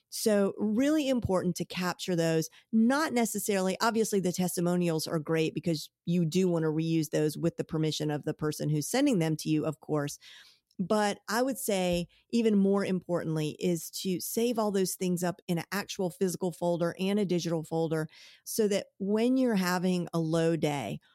So, really important to capture those. Not necessarily, obviously, the testimonials are great because you do want to reuse those with the permission of the person who's sending them to you, of course. But I would say, even more importantly, is to save all those things up in an actual physical folder and a digital folder so that when you're having a low day,